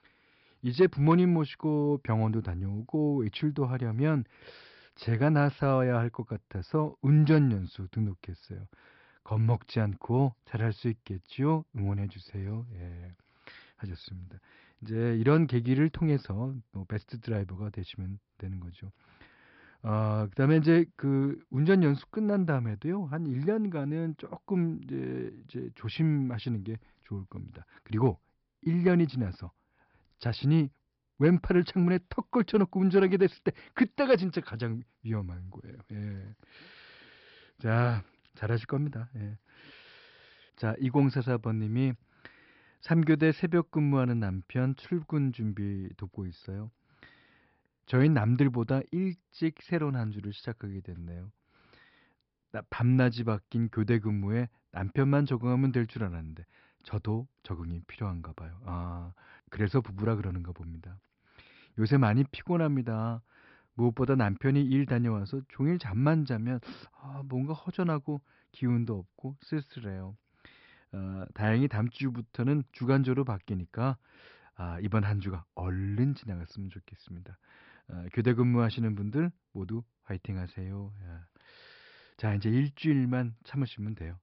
이제 부모님 모시고 병원도 다녀오고 외출도 하려면 제가 나서야 할것 같아서 운전연수 등록했어요. 겁먹지 않고 잘할 수 있겠죠? 응원해주세요. 예, 하셨습니다. 이제 이런 계기를 통해서 뭐 베스트 드라이버가 되시면 되는 거죠. 어, 그 다음에 이제 그 운전연수 끝난 다음에도요, 한 1년간은 조금 이제, 이제 조심하시는 게 좋을 겁니다. 그리고 1년이 지나서 자신이 왼팔을 창문에 턱 걸쳐놓고 운전하게 됐을 때, 그때가 진짜 가장 위험한 거예요. 예. 자, 잘하실 겁니다. 예. 자, 2044번님이 3교대 새벽 근무하는 남편 출근 준비 돕고 있어요. 저희 남들보다 일찍 새로운 한주를 시작하게 됐네요. 밤낮이 바뀐 교대 근무에 남편만 적응하면 될줄 알았는데, 저도 적응이 필요한가 봐요. 아, 그래서 부부라 그러는가 봅니다. 요새 많이 피곤합니다. 무엇보다 남편이 일 다녀와서 종일 잠만 자면, 아, 뭔가 허전하고 기운도 없고 쓸쓸해요. 아, 다행히 다음 주부터는 주간조로 바뀌니까, 아, 이번 한 주가 얼른 지나갔으면 좋겠습니다. 아, 교대 근무하시는 분들 모두 화이팅 하세요. 아. 자, 이제 일주일만 참으시면 돼요.